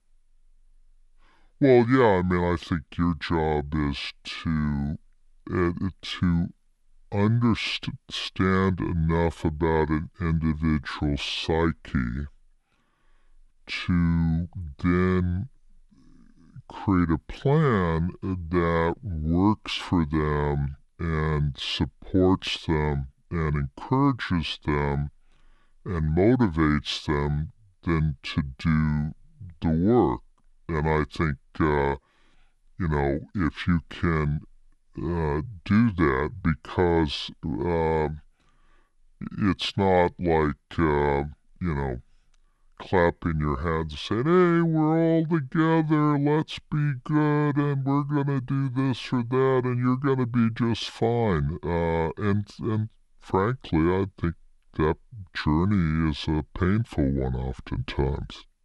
Well, yeah. I mean, I think your job is to, uh, to, understand enough about an individual psyche to then create a plan that works for them and supports them and encourages them and motivates them then to do the work and i think uh, you know if you can uh, do that because uh, it's not like uh, you know Clapping your hands and saying, "Hey, we're all together. Let's be good, and we're going to do this or that, and you're going to be just fine." Uh, and and frankly, I think that journey is a painful one, oftentimes.